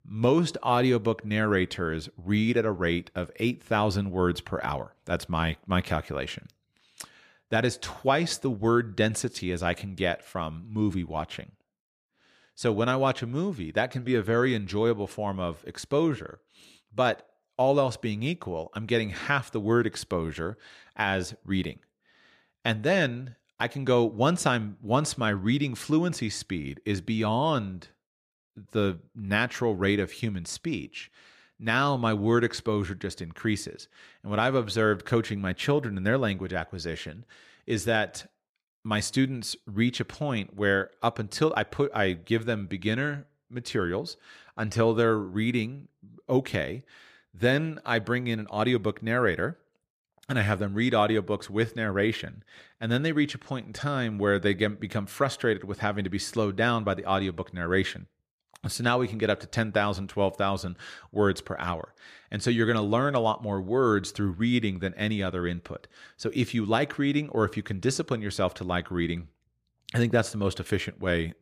most audiobook narrators read at a rate of 8,000 words per hour. That's my, my calculation. That is twice the word density as I can get from movie watching. So when I watch a movie that can be a very enjoyable form of exposure but all else being equal I'm getting half the word exposure as reading. And then I can go once I'm once my reading fluency speed is beyond the natural rate of human speech now my word exposure just increases. And what I've observed coaching my children in their language acquisition is that my students reach a point where, up until I put, I give them beginner materials until they're reading okay. Then I bring in an audiobook narrator and I have them read audiobooks with narration. And then they reach a point in time where they get, become frustrated with having to be slowed down by the audiobook narration. So now we can get up to 10,000, 12,000 words per hour. And so you're going to learn a lot more words through reading than any other input. So if you like reading or if you can discipline yourself to like reading, I think that's the most efficient way